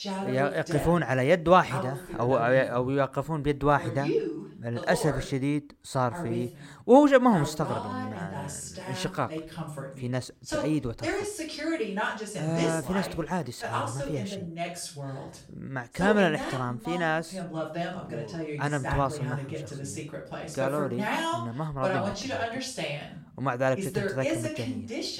يقفون على يد واحدة، أو أو يوقفون بيد واحدة، للأسف الشديد صار فيه، وهو ما هو مستغرب يعني مع الانشقاق. في ناس تؤيد وترفض آه في ناس تقول عادي سعارة ما فيها شيء مع كامل الاحترام في ناس وأنا متواصل معهم شخصيا قالوا لي انهم ما هم راضين بالتذاكر ومع ذلك جتهم تذاكر مجانية